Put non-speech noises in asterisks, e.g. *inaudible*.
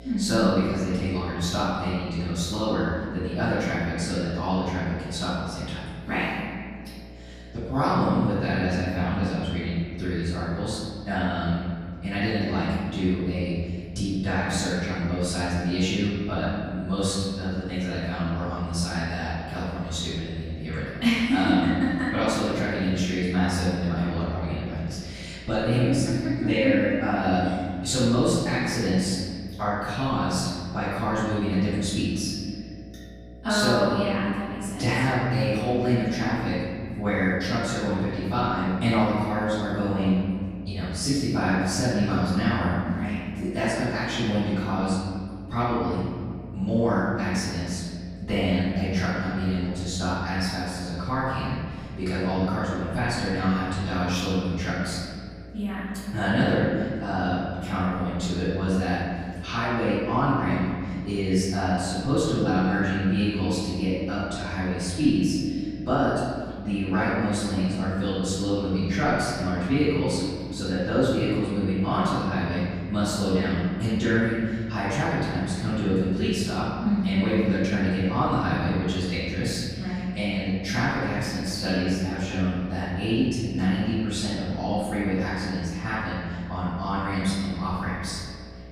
So, because they take longer to stop, they need to go slower than the other traffic so that all the traffic can stop at the same time. Right. The problem with that, as I found as I was reading through these articles, um, and i didn't like do a deep dive search on both sides of the issue but most of the things that i found were on the side that california is stupid and they need to get rid of it um, *laughs* but also the trucking industry is massive and they might have a lot of propaganda behind this but anyways *laughs* they're uh, so most accidents are caused by cars moving at different speeds oh so yeah that makes sense to have a whole lane of traffic where trucks are going 55 and all the cars are going you know 65, 70 miles an hour, right? Th- that's going actually going to cause probably more accidents than a truck not being able to stop as fast as a car can, because all the cars going faster now have to dodge slow-moving trucks. yeah. another uh, counterpoint to it was that highway on-ramp is uh, supposed to allow merging vehicles to get up to highway speeds, but the rightmost lanes are filled with slow-moving trucks and large vehicles. So that those vehicles moving onto the highway must slow down, and during high traffic times, come to a complete stop mm-hmm. and wait for their turn to get on the highway, which is dangerous. Right. And traffic accident studies have shown that eighty to ninety percent of all freeway accidents happen on on ramps and off ramps.